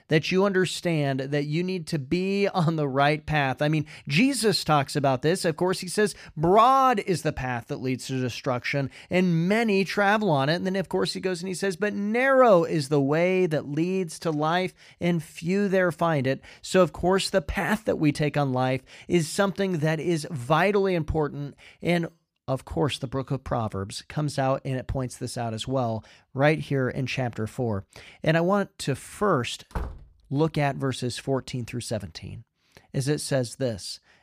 that you understand that you need to be on the right path. I mean, Jesus talks about this. Of course, he says, "Broad is the path that leads to destruction, and many travel on it." And then, of course, he goes and he says, "But narrow is the way that leads to life, and few there find it." So, of course, the path that we take on life is something that is vitally important and. Of course, the book of Proverbs comes out and it points this out as well, right here in chapter 4. And I want to first look at verses 14 through 17 as it says this